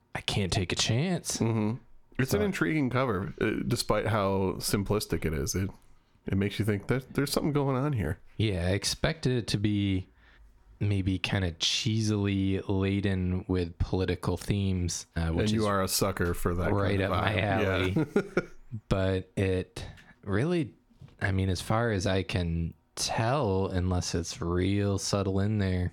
I can't take a chance mm-hmm. It's so, an intriguing cover, despite how simplistic it is. It it makes you think that there's something going on here. Yeah, I expected it to be maybe kind of cheesily laden with political themes. Uh, which and you is are a sucker for that, right at kind of my body. alley. Yeah. but it really, I mean, as far as I can tell, unless it's real subtle in there,